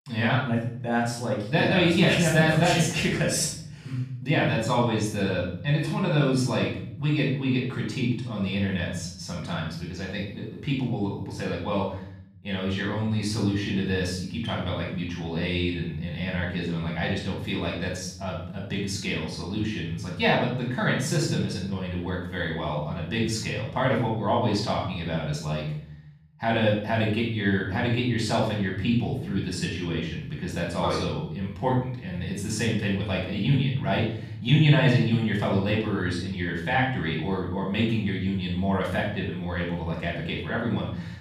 Yeah. And I think that's like, yeah, that's that's, because, yeah, that's always the, and it's one of those like, we get, we get critiqued on the internets sometimes because I think people will will say like, well, you know, is your only solution to this? You keep talking about like mutual aid and and anarchism and like, I just don't feel like that's a, a big scale solution. It's like, yeah, but the current system isn't going to work very well on a big scale. Part of what we're always talking about is like, how to how to get your how to get yourself and your people through the situation because that's also oh, yeah. important and it's the same thing with like a union right unionizing you and your fellow laborers in your factory or or making your union more effective and more able to like advocate for everyone